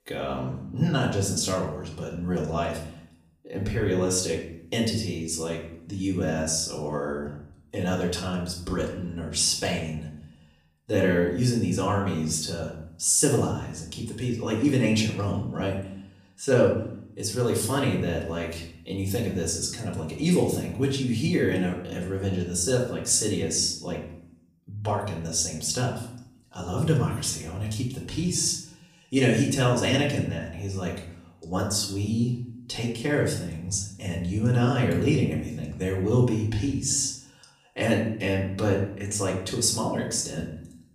um, not just in Star Wars but in real life, imperialistic entities like the US or in other times Britain or Spain that are using these armies to civilize and keep the peace. Like even ancient Rome, right? So it's really funny that like and you think of this as kind of like an evil thing, which you hear in a, a Revenge of the Sith, like Sidious like barking the same stuff i love democracy i want to keep the peace you know he tells anakin that he's like once we take care of things and you and i are leading everything there will be peace and and but it's like to a smaller extent